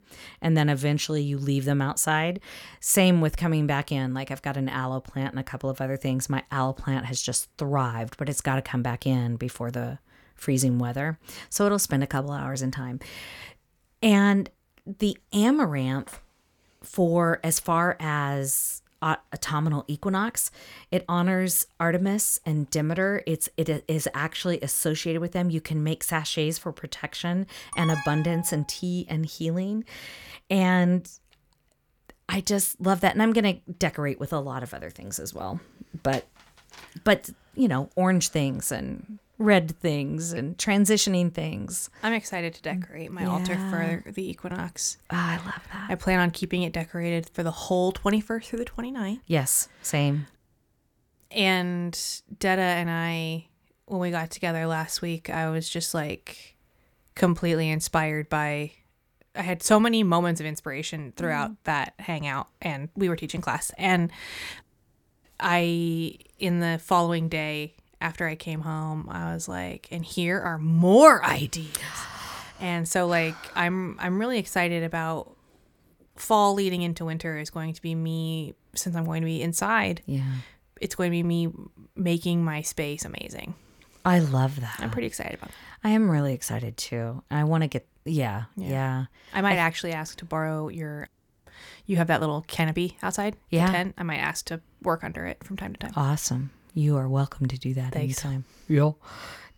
and then eventually you leave them outside. Same with coming back in. Like I've got an aloe plant and a couple of other things. My aloe plant has just thrived, but it's got to come back in before the freezing weather. So it'll spend a couple of hours in time. And the amaranth, for as far as autumnal equinox it honors artemis and demeter it's it is actually associated with them you can make sachets for protection and abundance and tea and healing and i just love that and i'm going to decorate with a lot of other things as well but but you know orange things and Red things and transitioning things. I'm excited to decorate my yeah. altar for the equinox. Oh, I love that. I plan on keeping it decorated for the whole 21st through the 29th. Yes, same. And Detta and I, when we got together last week, I was just like completely inspired by. I had so many moments of inspiration throughout mm-hmm. that hangout and we were teaching class. And I, in the following day, after I came home, I was like, "And here are more ideas." And so, like, I'm I'm really excited about fall leading into winter. Is going to be me since I'm going to be inside. Yeah, it's going to be me making my space amazing. I love that. I'm pretty excited about that. I am really excited too. I want to get yeah, yeah, yeah. I might I- actually ask to borrow your. You have that little canopy outside, yeah. And I might ask to work under it from time to time. Awesome. You are welcome to do that Thanks. anytime. Yeah,